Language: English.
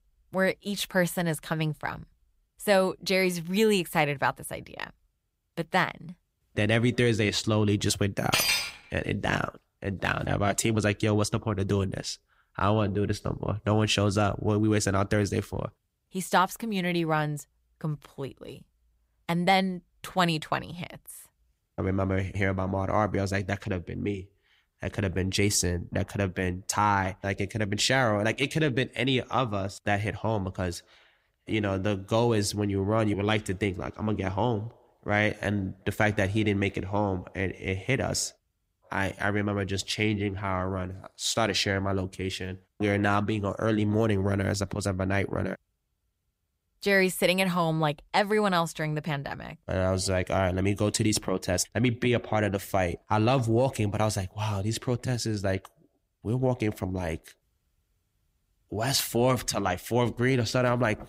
where each person is coming from. So Jerry's really excited about this idea, but then, then every Thursday it slowly just went down and down and down. And our team was like, "Yo, what's the point of doing this? I don't want to do this no more. No one shows up. What are we wasting our Thursday for?" He stops community runs completely, and then 2020 hits. I remember hearing about Maude Arby. I was like, that could have been me. That could have been Jason. That could have been Ty. Like it could have been Cheryl. Like it could have been any of us that hit home because, you know, the goal is when you run, you would like to think like I'm gonna get home, right? And the fact that he didn't make it home and it, it hit us. I I remember just changing how I run. I started sharing my location. We are now being an early morning runner as opposed to a night runner. Jerry's sitting at home like everyone else during the pandemic. And I was like, all right, let me go to these protests. Let me be a part of the fight. I love walking, but I was like, wow, these protests is like, we're walking from like West 4th to like 4th Green or something. I'm like,